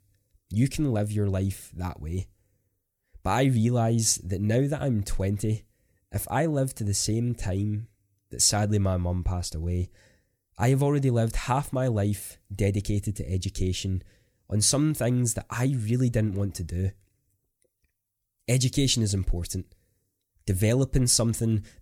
You can live your life that way. But I realise that now that I'm 20, if I live to the same time that sadly my mum passed away, I have already lived half my life dedicated to education on some things that I really didn't want to do. Education is important. Developing something